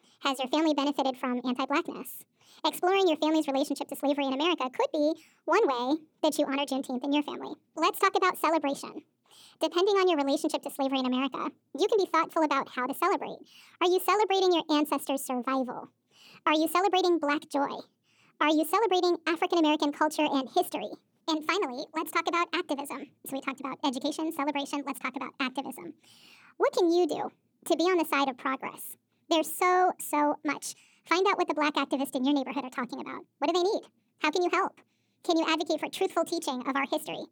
Has your family benefited from anti blackness? Exploring your family's relationship to slavery in America could be one way that you honor Juneteenth in your family. Let's talk about celebration. Depending on your relationship to slavery in America, you can be thoughtful about how to celebrate. Are you celebrating your ancestors' survival? Are you celebrating Black joy? Are you celebrating African American culture and history? And finally, let's talk about activism. So, we talked about education, celebration. Let's talk about activism. What can you do to be on the side of progress? There's so, so much. Find out what the Black activists in your neighborhood are talking about. What do they need? How can you help? Can you advocate for truthful teaching of our history?